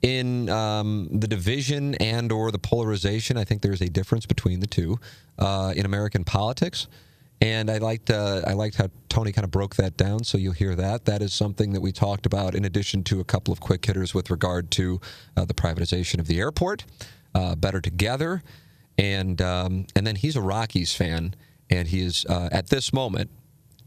In um, the division and/or the polarization, I think there's a difference between the two uh, in American politics, and I liked uh, I liked how Tony kind of broke that down. So you'll hear that. That is something that we talked about in addition to a couple of quick hitters with regard to uh, the privatization of the airport, uh, better together, and um, and then he's a Rockies fan, and he is uh, at this moment